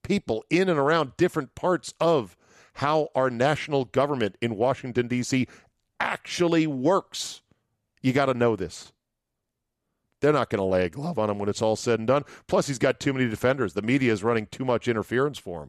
people in and around different parts of how our national government in Washington D.C. actually works. You got to know this. They're not going to lay a glove on him when it's all said and done. Plus, he's got too many defenders. The media is running too much interference for him.